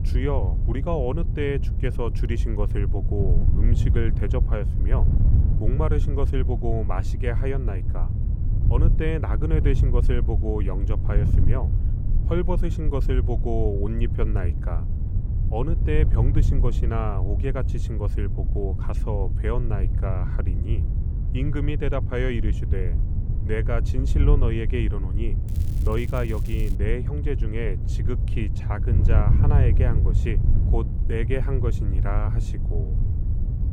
주여, 우리가 어느 때 주께서 줄이신 것을 보고 음식을 대접하였으며, 목마르신 것을 보고 마시게 하였나이까. 어느 때 나그네 되신 것을 보고 영접하였으며 헐벗으신 것을 보고 옷 입혔나이까. 어느 때병 드신 것이나 옥에 갇히신 것을 보고 가서 배웠나이까 하리니. 임금이 대답하여 이르시되 내가 진실로 너희에게 이르노니 너희가 여기 내네 형제 중에 지극히 작은 자 하나에게 한 것이 곧 내게 한 것이니라 하시고.